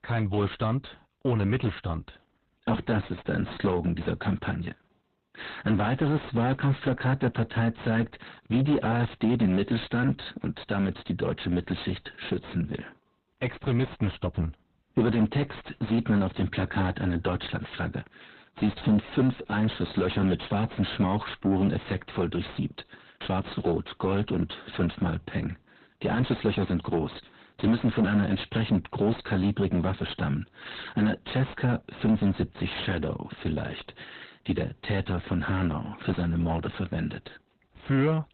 Kein Wohlstand ohne Mittelstand. Auch das ist ein Slogan dieser Kampagne. Ein weiteres Wahlkampfplakat der Partei zeigt, wie die AfD den Mittelstand und damit die deutsche Mittelschicht schützen will. Extremisten stoppen. Über dem Text sieht man auf dem Plakat eine Deutschlandflagge. Sie ist von fünf Einschusslöchern mit schwarzen Schmauchspuren effektvoll durchsiebt. Schwarz, Rot, Gold und fünfmal Peng. Die Einschusslöcher sind groß. Sie müssen von einer entsprechend großkalibrigen Waffe stammen. Einer Chesca 75 Shadow vielleicht die der Täter von Hanau für seine Morde verwendet. Für